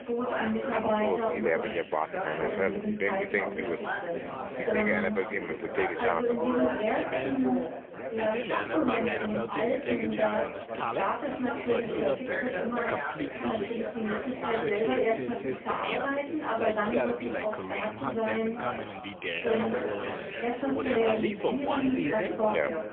I don't know if he'll ever get back in the NFL. You think? You think he would? You think an NFL team would, would take a chance on him? I mean, I think an NFL team would take a chance on this talent, but he loved to completely switch his his his demeanor. Like, you got to be like Kareem, hunt them and come in and be dead humble and whatever, at least for one season.